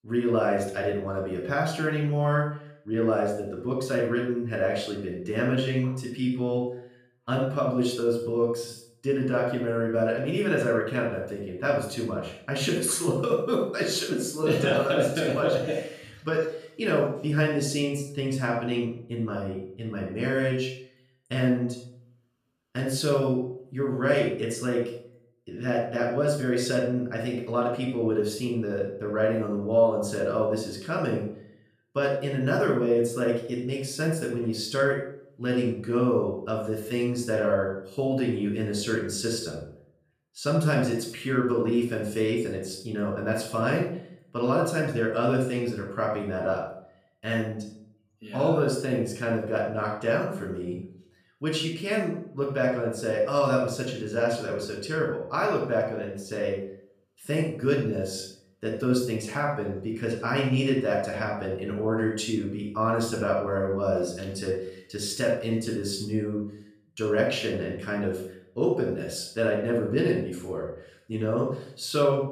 realized I didn't want to be a pastor anymore. Realized that the books I'd written had actually been damaging to people. Unpublished those books, did a documentary about it. I mean, even as I recounted, I'm thinking that was too much. I should have slowed. I should have slowed down. That was too much. But you know, behind the scenes, things happening in my in my marriage, and and so you're right. It's like that that was very sudden. I think a lot of people would have seen the the writing on the wall and said, "Oh, this is coming." But in another way, it's like it makes sense that when you start letting go of the things that are holding you in a certain system sometimes it's pure belief and faith and it's you know and that's fine but a lot of times there are other things that are propping that up and yeah. all those things kind of got knocked down for me which you can look back on and say oh that was such a disaster that was so terrible i look back on it and say thank goodness that those things happen because I needed that to happen in order to be honest about where I was and to to step into this new direction and kind of openness that I'd never been in before, you know. So